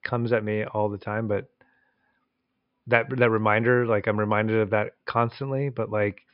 comes at me all the time. But that—that that reminder, like I'm reminded of that constantly. But like